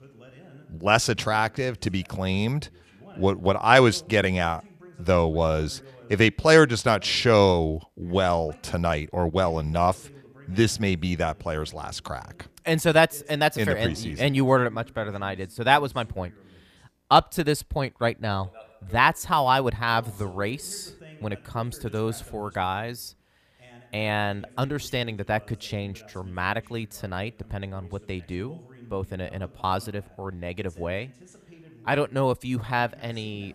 less attractive to be claimed. What, what i was getting at though was if a player does not show well tonight or well enough this may be that player's last crack and so that's and that's a fair and, and you worded it much better than i did so that was my point up to this point right now that's how i would have the race when it comes to those four guys and understanding that that could change dramatically tonight depending on what they do both in a, in a positive or negative way I don't know if you have any